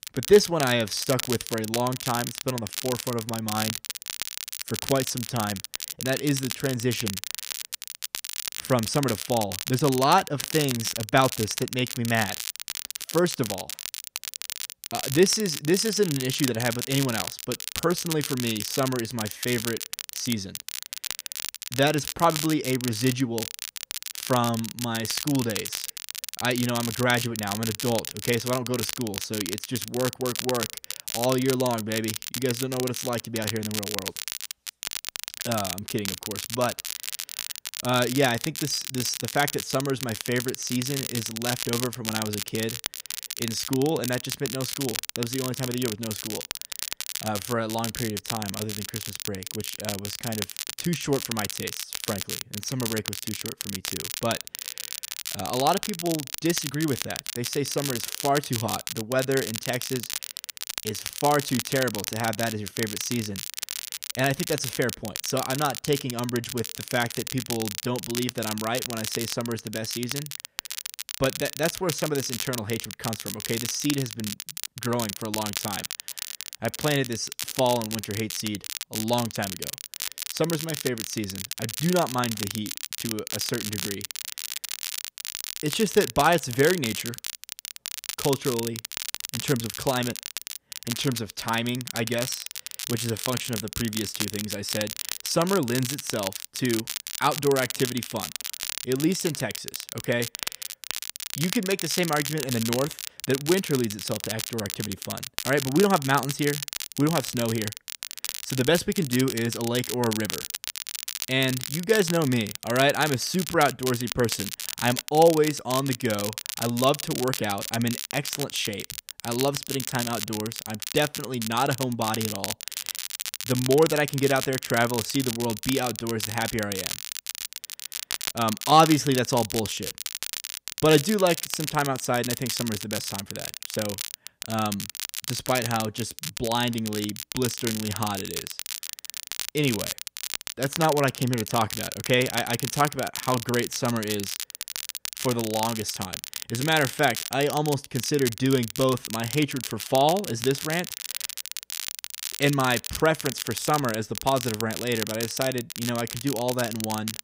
But this one I have stuck with for a long time. It's been on the forefront of my mind for quite some time and that is the transition from summer to fall there's a lot of things about this that make me mad first of all uh, this is this isn't an issue that i have with anyone else but personally for me summer is my favorite season that is probably a residual from my school days i you know i'm a graduate now i'm an adult okay so i don't go to school so it's just work work work all year long baby you guys don't know what it's like to be out here in the real world uh, i'm kidding of course but uh, yeah, I think this, this the fact that summer is my favorite season is left over from when I was a kid in school, and that just meant no school. That was the only time of the year with no school uh, for a long period of time, other than Christmas break, which uh, was kind of too short for my tastes, frankly. And summer break was too short for me too. But uh, a lot of people disagree with that. They say summer is far too hot. The weather in Texas is far too terrible to have that as your favorite season. And I think that's a fair point. So I'm not taking umbrage with the fact that people don't believe that I'm right when I say summer is the best season. But that, that's where some of this internal hatred comes from, okay? This seed has been growing for a long time. I planted this fall and winter hate seed a long time ago. Summer's my favorite season. I do not mind the heat to a certain degree. It's just that by its very nature, culturally, in terms of climate, in terms of timing, I guess. Which is a function of the previous two things I said. Summer lends itself to outdoor activity fun, at least in Texas, okay? You could make the same argument in the north that winter leads itself to outdoor activity fun, all right? But we don't have mountains here, we don't have snow here. So the best we can do is a lake or a river. And you guys know me, all right? I'm a super outdoorsy person. I'm always on the go. I love to work out, I'm in excellent shape. I love spending time outdoors. I'm definitely not a homebody at all. The more that I can get out there, travel, see the world, be outdoors, the happier I am. Um, obviously, that's all bullshit. But I do like some time outside, and I think summer is the best time for that. So, um, despite how just blindingly, blisteringly hot it is. Anyway, that's not what I came here to talk about, okay? I, I can talk about how great summer is for the longest time. As a matter of fact, I almost considered doing both my hatred for fall, is this rant. And my preference for summer as the positive rant later, but I decided, you know, I could do all that in one.